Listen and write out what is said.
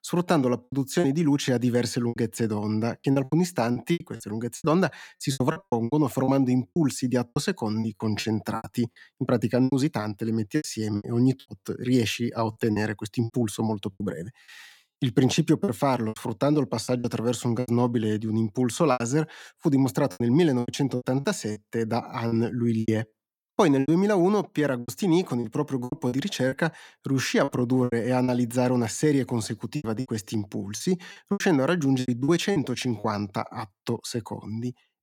sfruttando la produzione di luce a diverse lunghezze d'onda, che in alcuni istanti, queste lunghezze d'onda, si sovrappongono formando impulsi di 8 secondi concentrati. In pratica, ne usi tante, le metti assieme e ogni tot riesci a ottenere questo impulso molto più breve. Il principio per farlo sfruttando il passaggio attraverso un gas nobile di un impulso laser fu dimostrato nel 1987 da Anne Luillier. Poi nel 2001 Pierre Agostini con il proprio gruppo di ricerca riuscì a produrre e analizzare una serie consecutiva di questi impulsi, riuscendo a raggiungere i 250 atto secondi.